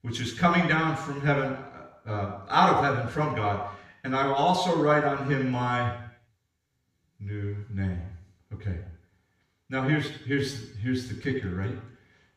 which is coming down from heaven uh, uh, out of heaven from god and i will also write on him my new name okay now here's here's the, here's the kicker right